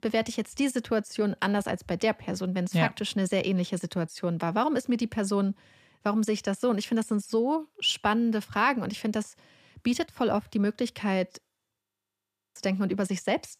bewerte ich jetzt die Situation anders als bei der Person, wenn es ja. faktisch eine sehr ähnliche Situation war? Warum ist mir die Person, warum sehe ich das so? Und ich finde, das sind so spannende Fragen. Und ich finde, das bietet voll oft die Möglichkeit, nachzudenken und über sich selbst